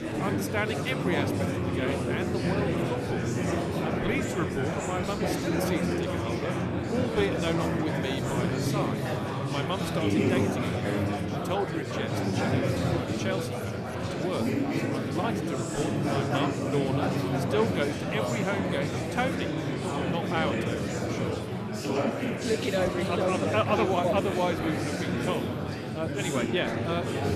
to understanding every aspect of the game and the world of football i'm pleased to report that my mum is still a season ticket holder albeit no longer with me by her side when my mum started dating again i told her in jest that she needed to find a chelsea fan for it to work I'm delighted to report that my mum, Lorna, still goes to every home game with Tony. Not, not our Tony, I'm sure, but uh, looking over I, his I, shoulder. I, like, otherwise, otherwise we would have been told. Uh, anyway, yeah, uh,